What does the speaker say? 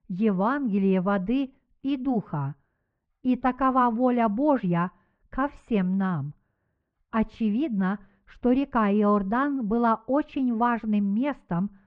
Евангелие воды и духа. И такова воля Божья ко всем нам. Очевидно, что река Иордан была очень важным местом